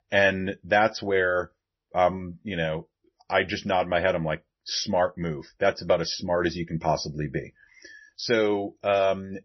and that's where i um, you know I just nod my head I'm like, smart move that's about as smart as you can possibly be so um